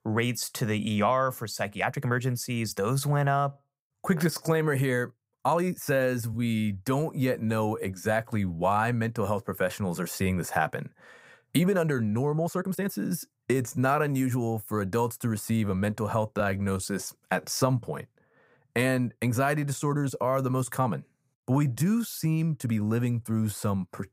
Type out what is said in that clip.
rates to the ER for psychiatric emergencies, those went up. Quick disclaimer here Ollie says we don't yet know exactly why mental health professionals are seeing this happen. Even under normal circumstances, it's not unusual for adults to receive a mental health diagnosis at some point. And anxiety disorders are the most common. But we do seem to be living through some